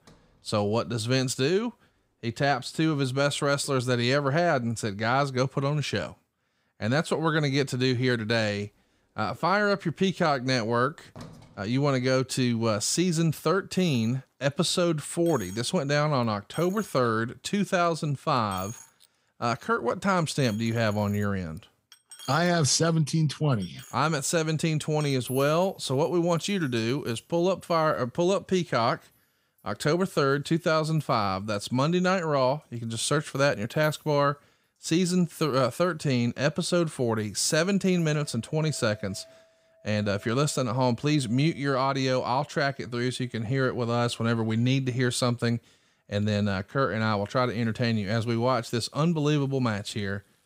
So what does Vince do? He taps two of his best wrestlers that he ever had and said, "Guys, go put on a show." And that's what we're going to get to do here today. Uh, fire up your Peacock network. Uh, you want to go to uh, season thirteen, episode forty. This went down on October third, two thousand five. Uh, Kurt, what timestamp do you have on your end? I have seventeen twenty. I'm at seventeen twenty as well. So what we want you to do is pull up fire or pull up Peacock, October third, two thousand five. That's Monday Night Raw. You can just search for that in your taskbar. Season th- uh, 13, episode 40, 17 minutes and 20 seconds. And uh, if you're listening at home, please mute your audio. I'll track it through so you can hear it with us whenever we need to hear something. And then uh, Kurt and I will try to entertain you as we watch this unbelievable match here.